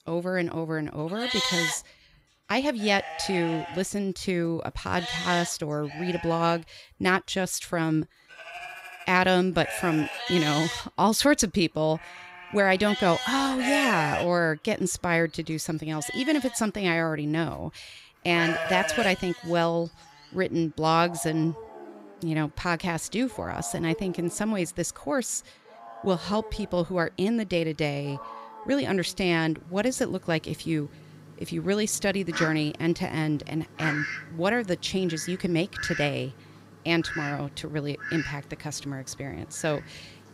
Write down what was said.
over and over and over because I have yet to listen to a podcast or read a blog not just from adam but from you know all sorts of people where i don't go oh yeah or get inspired to do something else even if it's something i already know and that's what i think well written blogs and you know podcasts do for us and i think in some ways this course will help people who are in the day-to-day really understand what does it look like if you if you really study the journey end to end and and what are the changes you can make today and tomorrow to really impact the customer experience. So